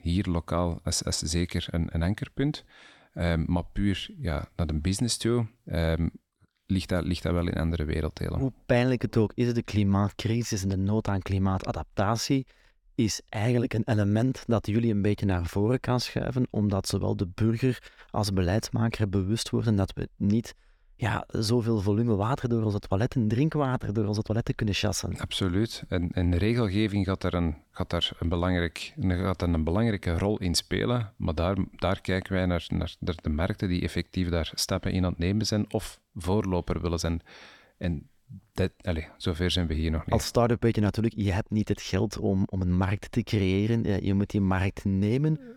hier lokaal als, als zeker een, een ankerpunt, um, maar puur ja, naar de business toe um, ligt dat wel in andere werelddelen. Hoe pijnlijk het ook is, de klimaatcrisis en de nood aan klimaatadaptatie is eigenlijk een element dat jullie een beetje naar voren kan schuiven, omdat zowel de burger als beleidsmaker bewust worden dat we niet, ja, zoveel volume water door onze toiletten, drinkwater door onze toiletten kunnen chassen Absoluut. En, en regelgeving gaat daar een, een, belangrijk, een belangrijke rol in spelen, maar daar, daar kijken wij naar, naar, naar de markten die effectief daar stappen in aan nemen zijn of voorloper willen zijn. En zo zijn we hier nog niet. Als start-up weet je natuurlijk, je hebt niet het geld om, om een markt te creëren. Ja, je moet die markt nemen.